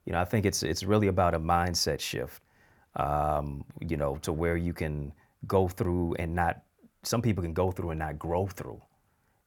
You know, I think it's it's really about a mindset shift. Um, you know, to where you can go through and not. Some people can go through and not grow through,